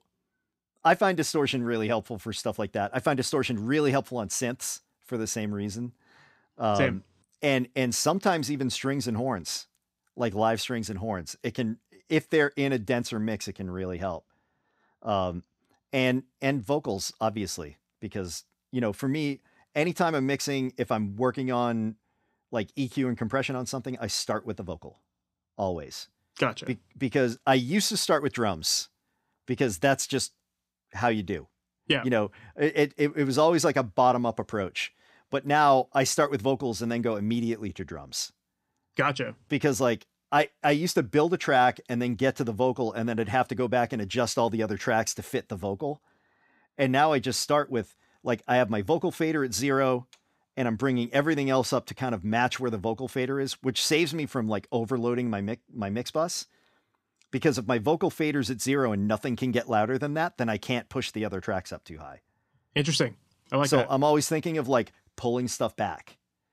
I find distortion really helpful for stuff like that. I find distortion really helpful on synths for the same reason. Um same. and and sometimes even strings and horns, like live strings and horns, it can if they're in a denser mix, it can really help. Um and and vocals obviously because you know for me anytime i'm mixing if i'm working on like eq and compression on something i start with the vocal always gotcha Be- because i used to start with drums because that's just how you do yeah you know it it, it was always like a bottom up approach but now i start with vocals and then go immediately to drums gotcha because like I, I used to build a track and then get to the vocal, and then I'd have to go back and adjust all the other tracks to fit the vocal. And now I just start with, like, I have my vocal fader at zero, and I'm bringing everything else up to kind of match where the vocal fader is, which saves me from like overloading my, mic, my mix bus. Because if my vocal faders at zero and nothing can get louder than that, then I can't push the other tracks up too high. Interesting. I like so that. So I'm always thinking of like pulling stuff back.